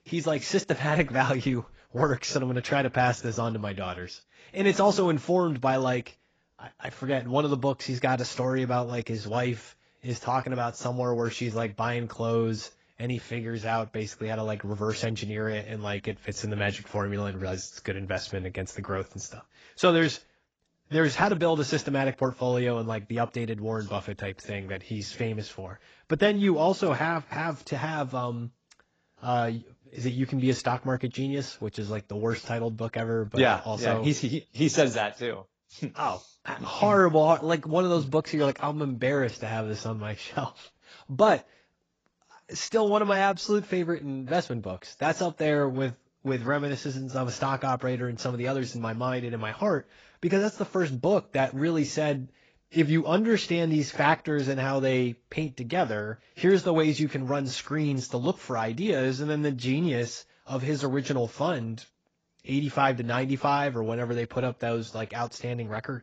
he's like, systematic value works. And I'm going to try to pass this on to my daughters. And it's also informed by like, I forget, in one of the books he's got a story about like his wife is talking about somewhere where she's like buying clothes. And he figures out basically how to like reverse engineer it, and like it fits in the magic formula, and realize it's good investment against the growth and stuff. So there's there's how to build a systematic portfolio, and like the updated Warren Buffett type thing that he's famous for. But then you also have have to have um, uh, is it you can be a stock market genius, which is like the worst titled book ever. But yeah, also yeah. he's he, he he says that too. oh, horrible! like one of those books you're like, I'm embarrassed to have this on my shelf, but still one of my absolute favorite investment books that's up there with with reminiscences of a stock operator and some of the others in my mind and in my heart because that's the first book that really said if you understand these factors and how they paint together here's the ways you can run screens to look for ideas and then the genius of his original fund 85 to 95 or whenever they put up those like outstanding record